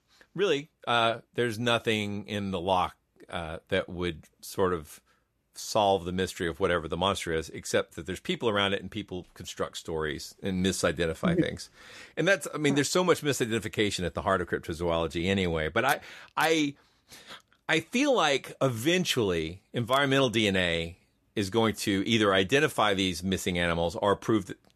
Really, uh, there's nothing in the loch. Uh, that would sort of solve the mystery of whatever the monster is, except that there's people around it, and people construct stories and misidentify things. And that's, I mean, there's so much misidentification at the heart of cryptozoology, anyway. But I, I, I feel like eventually environmental DNA is going to either identify these missing animals or prove